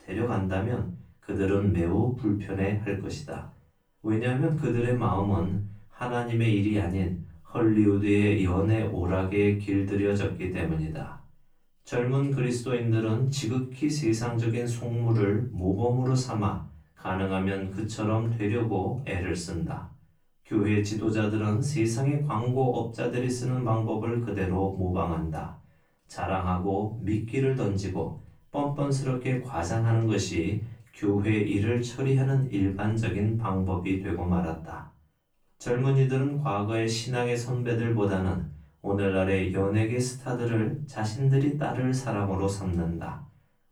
그들은 매우 불편해할 것이다. 왜냐하면 그들의 마음은 하나님의 일이 아닌 헐리우드의 연애 오락에 길들여졌기 때문이다. 젊은 그리스도인들은 지극히 세상적인 속물을 모범으로 삼아 가능하면 그처럼 되려고 애를 쓴다. 교회 지도자들은 세상의 광고 업자들이 쓰는 방법을 그대로 모방한다. 자랑하고 미끼를 던지고 뻔뻔스럽게 과장하는 것이 교회 일을 처리하는 일반적인 방법이 되고 말았다. 젊은이들은 과거의 신앙의 선배들보다는 오늘날의 연예계 스타들을 자신들이 따를 사람으로 삼는다.